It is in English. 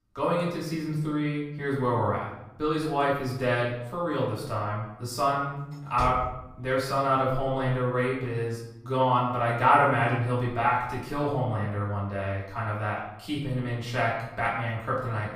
Going into season three, here's where we're at. Billy's wife is dead for real this time. The son out their son out of Homelander rape is Gone, but I gotta imagine he'll be back to kill Homelander one day, kind of that keeping him in check Batman Kryptonite